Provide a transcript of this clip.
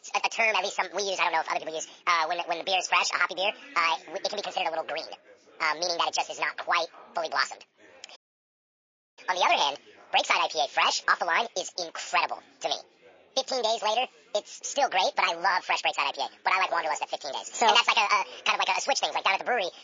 a, a term, at least some we use, I don't know if other people use uh, when when the beer is fresh, a hoppy beer, uh, it can be considered a little green, uh, meaning that it just is not quite fully blossomed. On the other hand, Breakside IPA fresh off the line is incredible to me. Fifteen days later. It's still great, but I love fresh breakside IPA. But I like Wanderlust at 15 days. So, and that's like a, a kind of like a, a switch things. Like down at the brewery,